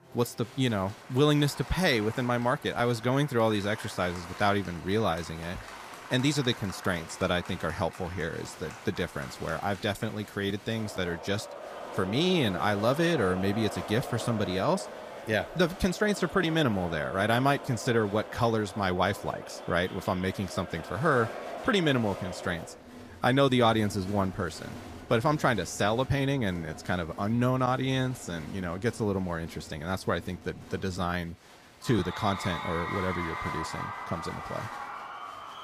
what's the, you know, willingness to pay within my market? I was going through all these exercises without even realizing it. And these are the constraints that I think are helpful here is the the difference where I've definitely created things that are just for me and I love it or maybe it's a gift for somebody else. Yeah. The constraints are pretty minimal there, right? I might consider what colors my wife likes, right? If I'm making something for her, pretty minimal constraints. I know the audience is one person. But if I'm trying to sell a painting and it's kind of unknown audience and you know, it gets a little more interesting and that's where I think that the design to the content or whatever you're producing comes into play.